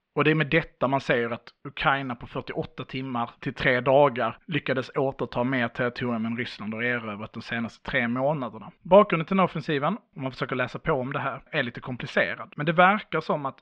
Och det är med detta man säger att Ukraina på 48 timmar till tre dagar lyckades återta mer territorium än Ryssland och erövrat de senaste tre månaderna. Bakgrunden till offensiven, om man försöker läsa på om det här, är lite komplicerad. Men det verkar som att